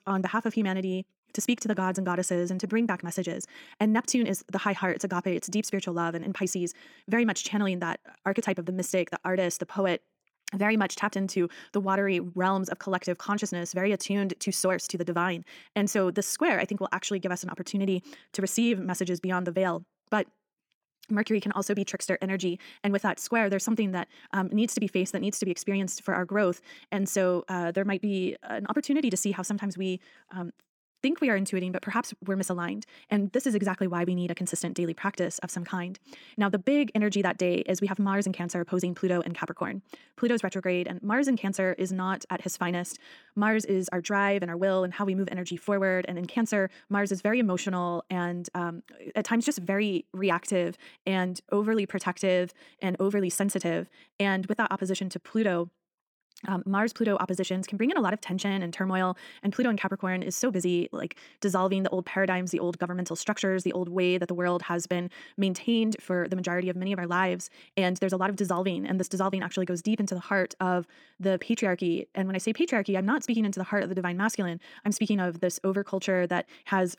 on behalf of humanity to speak to the gods and goddesses and to bring back messages. And Neptune is the high heart, it's agape, it's deep spiritual love and in Pisces, very much channeling that archetype of the mystic, the artist, the poet. Very much tapped into the watery realms of collective consciousness, very attuned to source, to the divine. And so, the square, I think, will actually give us an opportunity to receive messages beyond the veil. But Mercury can also be trickster energy. And with that square, there's something that um, needs to be faced, that needs to be experienced for our growth. And so uh, there might be an opportunity to see how sometimes we um, think we are intuiting, but perhaps we're misaligned. And this is exactly why we need a consistent daily practice of some kind. Now, the big energy that day is we have Mars and Cancer opposing Pluto and Capricorn. Pluto's retrograde, and Mars and Cancer is not at his finest. Mars is our drive and our will, and how we move energy forward. And in Cancer, Mars is very emotional and um, at times just very reactive and overly protective and overly sensitive. And with that opposition to Pluto, um, Mars Pluto oppositions can bring in a lot of tension and turmoil. And Pluto in Capricorn is so busy, like, Dissolving the old paradigms, the old governmental structures, the old way that the world has been maintained for the majority of many of our lives. And there's a lot of dissolving, and this dissolving actually goes deep into the heart of the patriarchy and when i say patriarchy i'm not speaking into the heart of the divine masculine i'm speaking of this over culture that has uh,